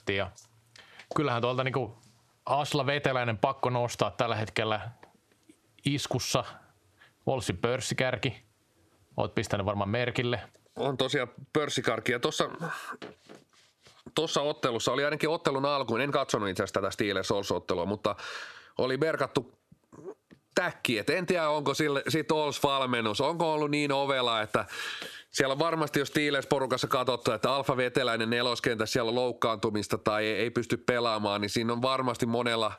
ja kyllähän tuolta niin kuin Asla Veteläinen pakko nostaa tällä hetkellä iskussa Volsi pörssikärki, oot pistänyt varmaan merkille. On tosiaan pörssikarki, ja tuossa... ottelussa oli ainakin ottelun alkuun, en katsonut itse asiassa tätä steelers ols mutta oli merkattu en tiedä, onko Ols valmennus, onko ollut niin ovela, että siellä on varmasti, jos tiileis porukassa katsottu, että Alfa Veteläinen neloskentä siellä on loukkaantumista tai ei, ei pysty pelaamaan, niin siinä on varmasti monella,